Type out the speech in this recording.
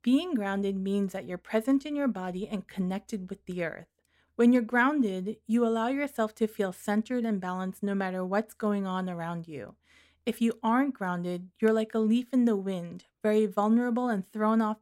being grounded means that you're present in your body and connected with the earth. When you're grounded, you allow yourself to feel centered and balanced no matter what's going on around you. If you aren't grounded, you're like a leaf in the wind, very vulnerable and thrown off